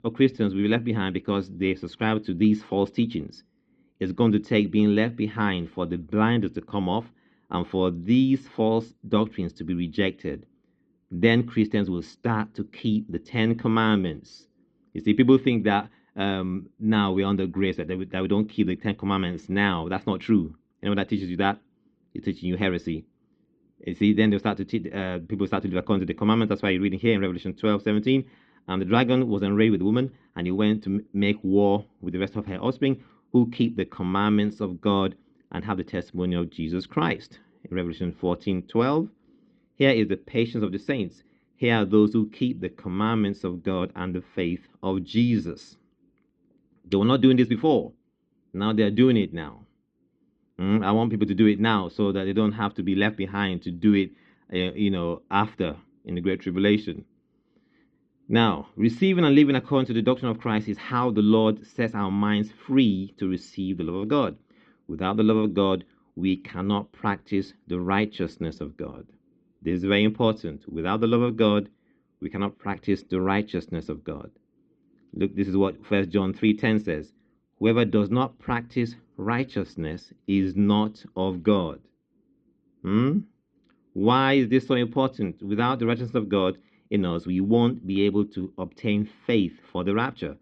Christians will be left behind because they subscribe to these false teachings. It's going to take being left behind for the blinders to come off and for these false doctrines to be rejected. Then Christians will start to keep the Ten Commandments. You see, people think that um, now we're under grace that, they, that we don't keep the Ten Commandments now. That's not true. Anyone know that teaches you that? you teaching you heresy. You see, then they'll start to teach uh, people start to live according to the commandments. That's why you're reading here in Revelation 12, 17. And the dragon was enraged with the woman, and he went to make war with the rest of her offspring who keep the commandments of God and have the testimony of Jesus Christ. In Revelation 14 12, here is the patience of the saints. Here are those who keep the commandments of God and the faith of Jesus. They were not doing this before, now they are doing it now. Mm, I want people to do it now so that they don't have to be left behind to do it, uh, you know, after in the great tribulation. Now receiving and living according to the doctrine of Christ is how the Lord sets our minds free to receive the love of God. Without the love of God, we cannot practice the righteousness of God. This is very important. Without the love of God, we cannot practice the righteousness of God. Look, this is what 1 John 3:10 says. Whoever does not practice righteousness is not of God. Hmm? Why is this so important? Without the righteousness of God, in us, we won't be able to obtain faith for the rapture.